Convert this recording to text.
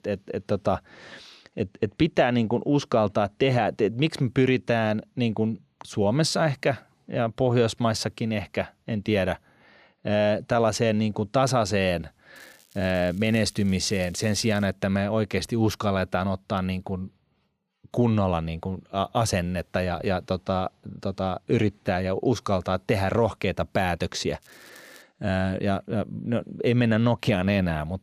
et, et tota, et, et pitää niin kuin uskaltaa tehdä, että et miksi me pyritään niin kuin Suomessa ehkä ja Pohjoismaissakin ehkä, en tiedä, tällaiseen niin kuin tasaiseen menestymiseen sen sijaan, että me oikeasti uskalletaan ottaa niin kuin kunnolla niin kuin asennetta ja, ja tota, tota, yrittää ja uskaltaa tehdä rohkeita päätöksiä. Ää, ja, ja, no, ei mennä nokiaan enää,